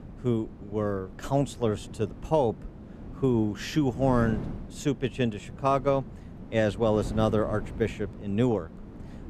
who were counselors to the Pope. Who shoehorned Supich into Chicago, as well as another archbishop in Newark. Uh,